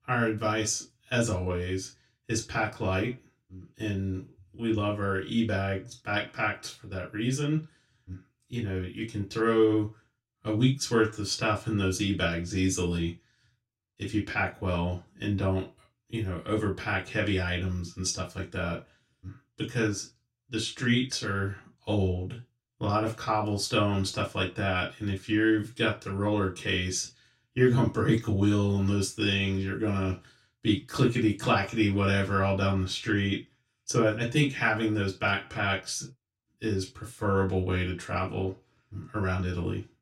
our advice as always is pack light and we love our e-bags backpacked for that reason you know, you can throw a week's worth of stuff in those e bags easily if you pack well and don't, you know, overpack heavy items and stuff like that. Because the streets are old, a lot of cobblestone, stuff like that. And if you've got the roller case, you're going to break a wheel on those things. You're going to be clickety clackety, whatever, all down the street. So I think having those backpacks is preferable way to travel around Italy.